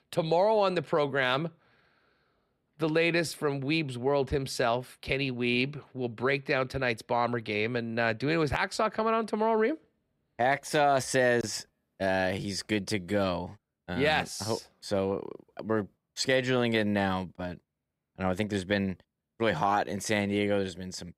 tomorrow on the program the latest from weeb's world himself kenny weeb will break down tonight's bomber game and uh doing you know, Was Hacksaw coming on tomorrow ream Axaw says uh he's good to go uh, yes hope, so we're scheduling it now but i don't know i think there's been really hot in san diego there's been some